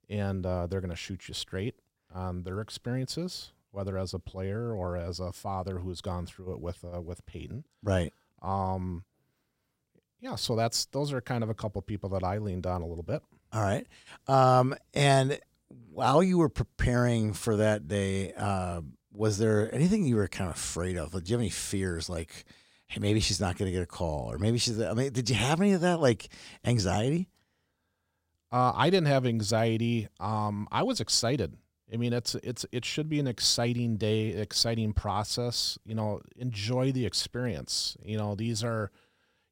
and uh, they're going to shoot you straight on their experiences, whether as a player or as a father who's gone through it with uh, with Peyton, right? Um, yeah, so that's those are kind of a couple people that I leaned on a little bit. All right, um, and. While you were preparing for that day, uh, was there anything you were kind of afraid of? Like did you have any fears like hey, maybe she's not gonna get a call or maybe she's I mean, did you have any of that like anxiety? Uh, I didn't have anxiety. Um, I was excited. I mean it's it's it should be an exciting day, exciting process. You know, enjoy the experience. You know, these are